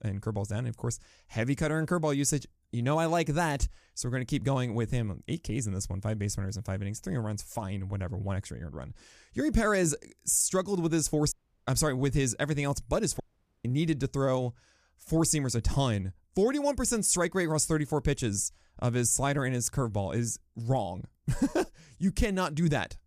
and curveballs down. And of course, heavy cutter and curveball usage. You know, I like that. So we're going to keep going with him. Eight Ks in this one, five base runners and in five innings. Three runs, fine, whatever. One extra yard run. Yuri Perez struggled with his four seamer. I'm sorry, with his everything else but his four he needed to throw four seamers a ton. 41% strike rate across 34 pitches of his slider and his curveball is wrong. you cannot do that.